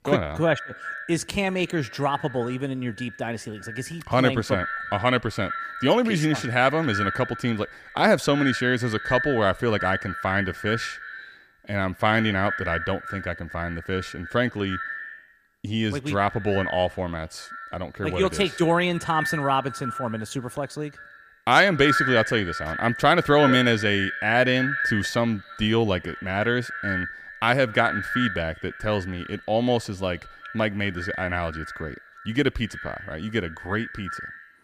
Go ahead. Question: Is Cam Akers droppable even in your deep dynasty leagues? Like, is he? Hundred percent. hundred percent. The yeah, only reason strong. you should have him is in a couple teams. Like, I have so many shares. There's a couple where I feel like I can find a fish. And I'm finding out that I don't think I can find the fish. And frankly, he is Wait, droppable we, in all formats. I don't care like what it is. You'll take Dorian Thompson Robinson for him in a Superflex League? I am basically, I'll tell you this, Alan. I'm trying to throw him in as a add in to some deal like it matters. And I have gotten feedback that tells me it almost is like Mike made this analogy. It's great. You get a pizza pie, right? You get a great pizza,